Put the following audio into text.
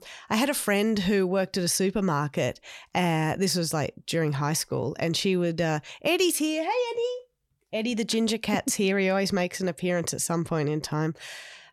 I had a friend who worked at a supermarket. Uh, this was like during high school, and she would, uh, Eddie's here. Hey, Eddie. Eddie the ginger cat's here. He always makes an appearance at some point in time.